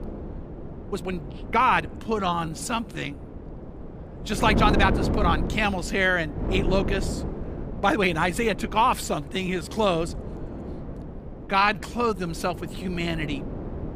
was when God put on something. Just like John the Baptist put on camel's hair and ate locusts. By the way, and Isaiah took off something, his clothes. God clothed himself with humanity.